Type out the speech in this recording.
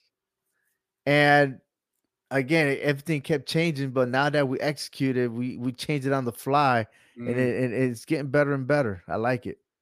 and again, everything kept changing. But now that we executed, we we changed it on the fly, mm-hmm. and, it, and it's getting better and better. I like it.